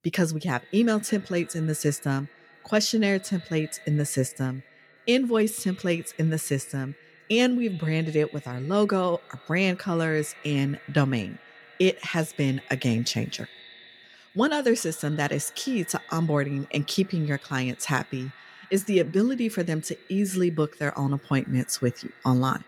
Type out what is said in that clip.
because we have email templates in the system, questionnaire templates in the system, invoice templates in the system, and we've branded it with our logo, our brand colors and domain. It has been a game changer. One other system that is key to onboarding and keeping your clients happy is the ability for them to easily book their own appointments with you online